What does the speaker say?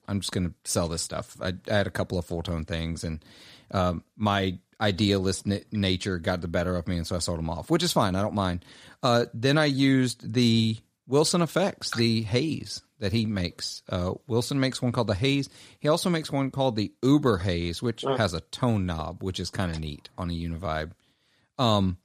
I'm just going to sell this stuff. I, I had a couple of full tone things and um, my idealist n- nature got the better of me. And so I sold them off, which is fine. I don't mind. Uh, then I used the Wilson effects, the haze that he makes. Uh, Wilson makes one called the haze. He also makes one called the uber haze, which has a tone knob, which is kind of neat on a univibe um